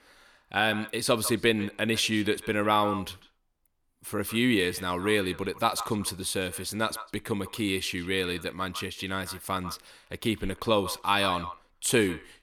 Um, it's obviously been an issue that's been around for a few years now really but it, that's come to the surface and that's become a key issue really that manchester united fans are keeping a close eye on too